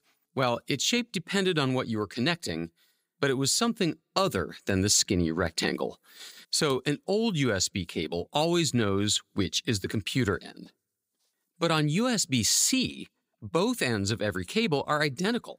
well, its shape depended on what you were connecting, but it was something other than the skinny rectangle. So an old USB cable always knows which is the computer end. But on USB-C, both ends of every cable are identical.